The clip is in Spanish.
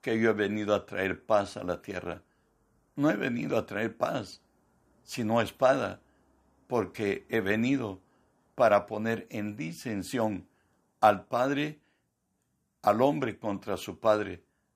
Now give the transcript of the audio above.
que yo he venido a traer paz a la tierra. No he venido a traer paz sino espada, porque he venido para poner en disensión al padre, al hombre contra su padre,